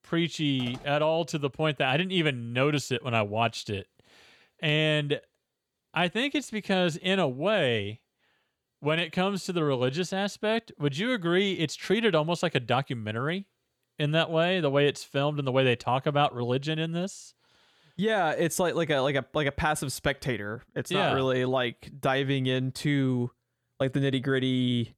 preachy at all to the point that I didn't even notice it when I watched it. And I think it's because in a way when it comes to the religious aspect, would you agree it's treated almost like a documentary, in that way, the way it's filmed and the way they talk about religion in this? Yeah, it's like, like a like a like a passive spectator. It's not yeah. really like diving into like the nitty gritty